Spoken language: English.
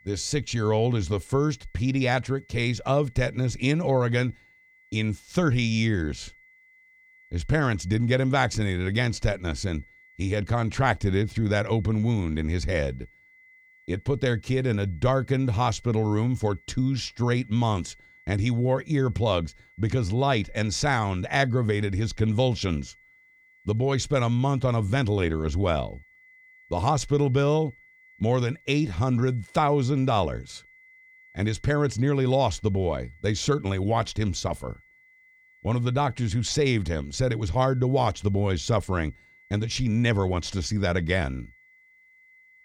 This six year old is the first pediatric case of tetanus in Oregon in 30 years. His parents didn't get him vaccinated against tetanus, and he had contracted it through that open wound in his head. It put their kid in a darkened hospital room for two straight months, and he wore earplugs because light and sound aggravated his convulsions. The boy spent a month on a ventilator as well. The hospital bill, more than $800,000. And his parents nearly lost the boy. They certainly watched him suffer one of the doctors who saved him said it was hard to watch the boy's suffering and that she never wants to see that again